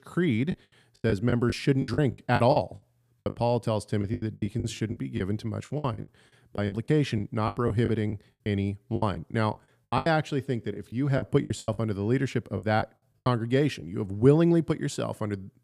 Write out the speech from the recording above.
creed says members shouldn't drink at all but paul tells timothy that deacons shouldn't be given to much wine by implication not prohibiting any wine now i actually think that if you have put yourself under the leadership of that congregation you have willingly put yourself under